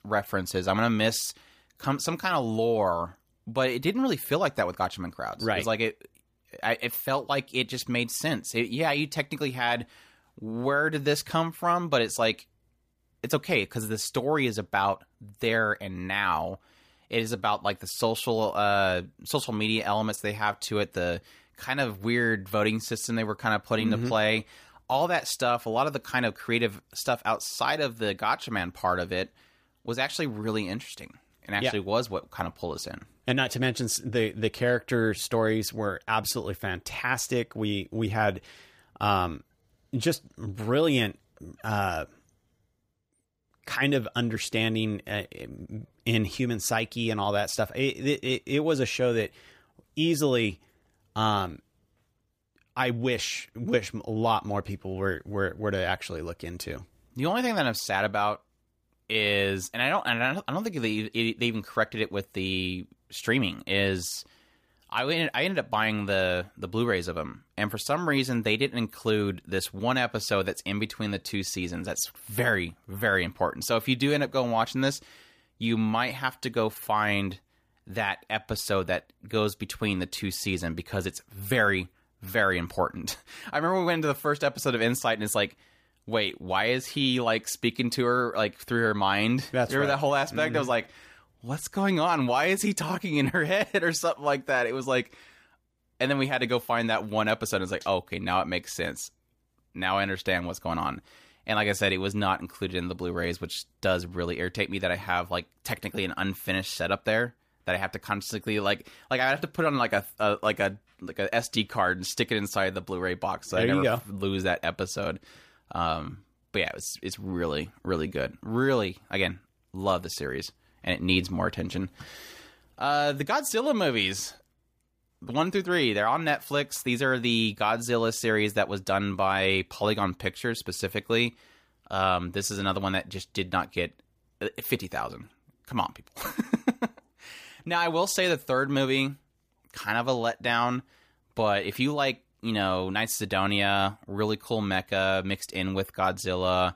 references. I'm going to miss some kind of lore. But it didn't really feel like that with Gotchaman crowds. Right, it was like it. I, it felt like it just made sense it, yeah you technically had where did this come from but it's like it's okay because the story is about there and now it is about like the social uh, social media elements they have to it the kind of weird voting system they were kind of putting mm-hmm. to play all that stuff a lot of the kind of creative stuff outside of the gotcha man part of it was actually really interesting and actually yeah. was what kind of pulled us in and not to mention the the character stories were absolutely fantastic. We we had um, just brilliant uh, kind of understanding in human psyche and all that stuff. It, it, it was a show that easily um, I wish wish a lot more people were, were were to actually look into. The only thing that I'm sad about is, and I don't and I don't think they, they even corrected it with the streaming is i I ended up buying the the blu-rays of them and for some reason they didn't include this one episode that's in between the two seasons that's very very important so if you do end up going watching this you might have to go find that episode that goes between the two season because it's very very important i remember we went into the first episode of insight and it's like wait why is he like speaking to her like through her mind that's remember right. that whole aspect mm-hmm. i was like What's going on? Why is he talking in her head or something like that? It was like, and then we had to go find that one episode. It was like, oh, okay, now it makes sense. Now I understand what's going on. And like I said, it was not included in the Blu-rays, which does really irritate me. That I have like technically an unfinished setup there that I have to constantly like like I have to put on like a, a like a like a SD card and stick it inside the Blu-ray box so I don't f- yeah. lose that episode. Um But yeah, it's it's really really good. Really, again, love the series and it needs more attention uh, the godzilla movies 1 through 3 they're on netflix these are the godzilla series that was done by polygon pictures specifically um, this is another one that just did not get 50,000 come on people now i will say the third movie kind of a letdown but if you like you know Night of sidonia really cool mecha mixed in with godzilla uh,